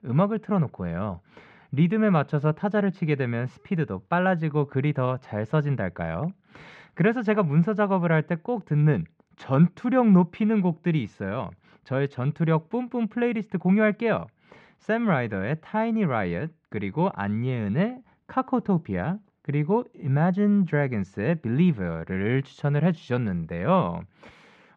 음악을 틀어놓고 해요. 리듬에 맞춰서 타자를 치게 되면 스피드도 빨라지고 글이 더잘 써진달까요? 그래서 제가 문서 작업을 할때꼭 듣는 전투력 높이는 곡들이 있어요. 저의 전투력 뿜뿜 플레이리스트 공유할게요. 샘 라이더의 타이니 라이엇, 그리고 안예은의 카코토피아, 그리고 이마진 드래곤스의 Believer를 추천을 해주셨는데요.